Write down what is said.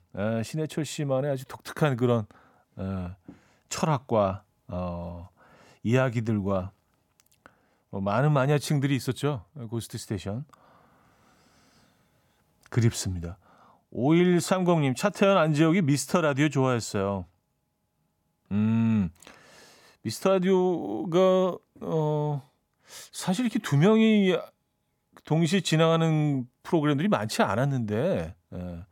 신해철 씨만의 아주 독특한 그런, 에, 철학과, 어, 이야기들과, 어, 많은 마녀층들이 있었죠. 고스트 스테이션. 그립습니다 5130님, 차태현 안지혁이 미스터 라디오 좋아했어요. 음, 미스터 라디오가, 어, 사실 이렇게 두 명이, 동시 진행하는 프로그램들이 많지 않았는데